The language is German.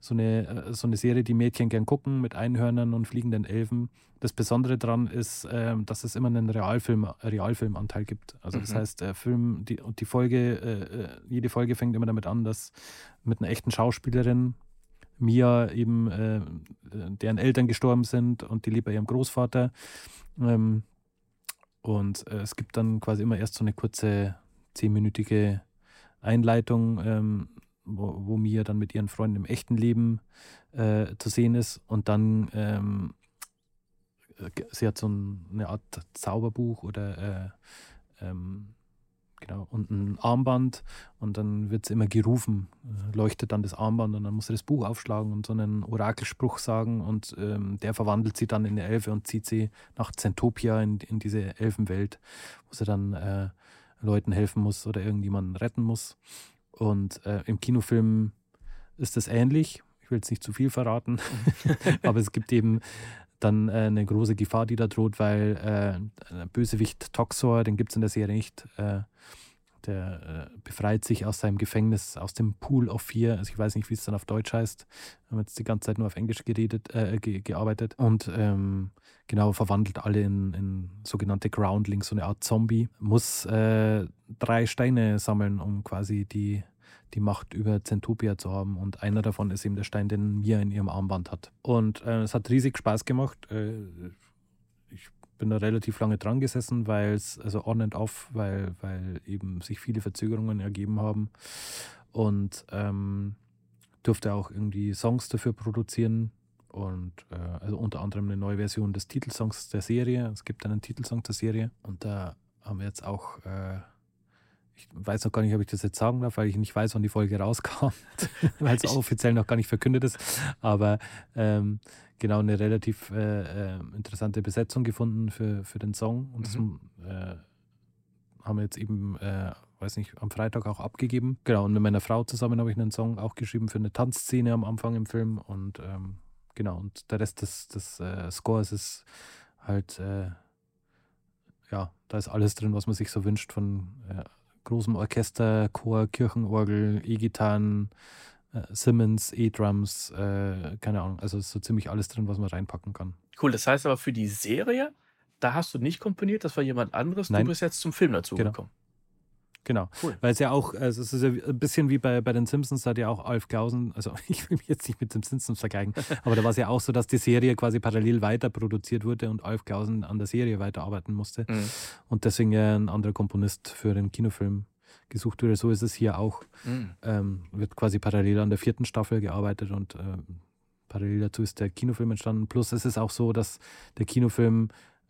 so eine so eine Serie, die Mädchen gern gucken, mit Einhörnern und fliegenden Elfen. Das Besondere daran ist, äh, dass es immer einen Realfilm-Realfilmanteil gibt. Also das mhm. heißt, der Film und die, die Folge, äh, jede Folge fängt immer damit an, dass mit einer echten Schauspielerin Mia eben, äh, deren Eltern gestorben sind und die lebt bei ihrem Großvater. Ähm, und es gibt dann quasi immer erst so eine kurze zehnminütige Einleitung. Ähm, wo Mia dann mit ihren Freunden im echten Leben äh, zu sehen ist und dann ähm, sie hat so ein, eine Art Zauberbuch oder äh, ähm, genau und ein Armband und dann wird sie immer gerufen, leuchtet dann das Armband und dann muss sie das Buch aufschlagen und so einen Orakelspruch sagen und ähm, der verwandelt sie dann in eine Elfe und zieht sie nach Zentopia in, in diese Elfenwelt, wo sie dann äh, Leuten helfen muss oder irgendjemanden retten muss. Und äh, im Kinofilm ist das ähnlich. Ich will es nicht zu viel verraten, aber es gibt eben dann äh, eine große Gefahr, die da droht, weil äh, Bösewicht Toxor, den gibt es in der Serie nicht. Äh der äh, befreit sich aus seinem Gefängnis, aus dem Pool of Fear. Also ich weiß nicht, wie es dann auf Deutsch heißt. Wir haben jetzt die ganze Zeit nur auf Englisch geredet äh, ge- gearbeitet. Und ähm, genau, verwandelt alle in, in sogenannte Groundlings, so eine Art Zombie. Muss äh, drei Steine sammeln, um quasi die, die Macht über Zentopia zu haben. Und einer davon ist eben der Stein, den Mia in ihrem Armband hat. Und äh, es hat riesig Spaß gemacht. Äh, bin da relativ lange dran gesessen, weil es also on and off, weil, weil eben sich viele Verzögerungen ergeben haben und ähm, durfte auch irgendwie Songs dafür produzieren und äh, also unter anderem eine neue Version des Titelsongs der Serie. Es gibt einen Titelsong der Serie und da haben wir jetzt auch äh, ich weiß noch gar nicht, ob ich das jetzt sagen darf, weil ich nicht weiß, wann die Folge rauskommt, weil es offiziell noch gar nicht verkündet ist. Aber ähm, genau eine relativ äh, interessante Besetzung gefunden für, für den Song. Und mhm. das äh, haben wir jetzt eben, äh, weiß nicht, am Freitag auch abgegeben. Genau, und mit meiner Frau zusammen habe ich einen Song auch geschrieben für eine Tanzszene am Anfang im Film. Und ähm, genau, und der Rest des äh, Scores ist halt, äh, ja, da ist alles drin, was man sich so wünscht von... Äh, Großem Orchester, Chor, Kirchenorgel, E-Gitarren, äh, Simmons, E-Drums, äh, keine Ahnung, also so ziemlich alles drin, was man reinpacken kann. Cool, das heißt aber für die Serie, da hast du nicht komponiert, das war jemand anderes, Nein. du bist jetzt zum Film dazu genau. gekommen. Genau. Cool. Weil es ja auch, also es ist ja ein bisschen wie bei, bei den Simpsons, es hat ja auch Alf Gausen, also ich will mich jetzt nicht mit den Simpsons vergleichen, aber da war es ja auch so, dass die Serie quasi parallel weiter produziert wurde und Alf Gausen an der Serie weiterarbeiten musste mhm. und deswegen ja ein anderer Komponist für den Kinofilm gesucht wurde. So ist es hier auch, mhm. ähm, wird quasi parallel an der vierten Staffel gearbeitet und ähm, parallel dazu ist der Kinofilm entstanden. Plus es ist es auch so, dass der Kinofilm.